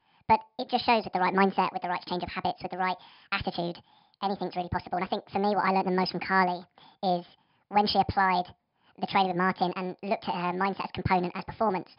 But it just shows with the right mindset, with the right change of habits, with the right attitude, anything's really possible. and i think for me, what i learned the most from carly is when she applied the training with martin and looked at her mindset as component, as performance,